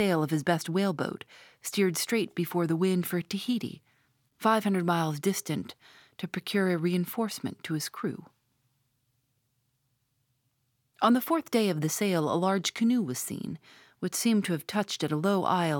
of his best whaleboat, steered straight before the wind for Tahiti, five hundred miles distant, to procure a reinforcement to his crew. On the fourth day of the sail a large canoe was seen, which seemed to have touched at a low